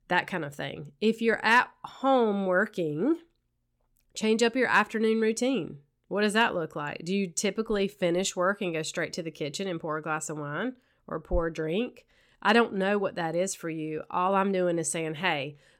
That kind of thing. If you're at home working, change up your afternoon routine what does that look like do you typically finish work and go straight to the kitchen and pour a glass of wine or pour a drink i don't know what that is for you all i'm doing is saying hey